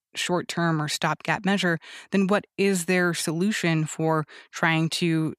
short-term or stopgap measure, then what is their solution for trying to